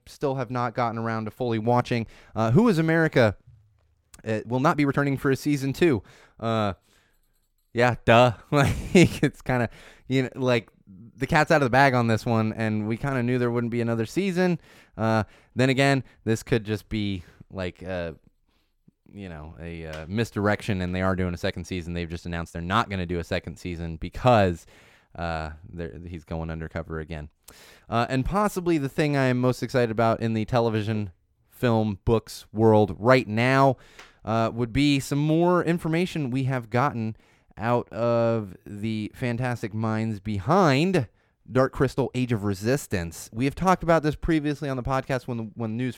still have not gotten around to fully watching. Uh, Who Is America? It will not be returning for a season two. Uh, yeah, duh. it's kind of, you know, like the cat's out of the bag on this one, and we kind of knew there wouldn't be another season. Uh, then again, this could just be like a, you know, a uh, misdirection, and they are doing a second season. they've just announced they're not going to do a second season because uh, they're, he's going undercover again. Uh, and possibly the thing i'm most excited about in the television film books world right now uh, would be some more information we have gotten out of the fantastic minds behind Dark Crystal Age of Resistance. We have talked about this previously on the podcast when the, when the news